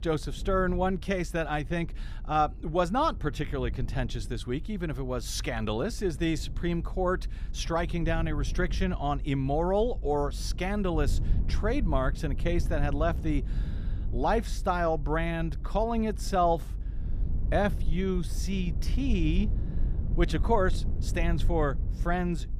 Joseph Stern. One case that I think uh, was not particularly contentious this week, even if it was scandalous, is the Supreme Court striking down a restriction on immoral or scandalous trademarks in a case that had left the lifestyle brand calling itself F U C T. Which, of course, stands for "friends